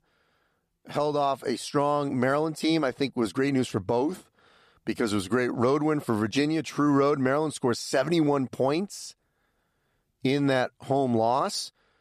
held off a strong Maryland team, I think, was great news for both because it was a great road win for Virginia. True road. Maryland scores 71 points in that home loss.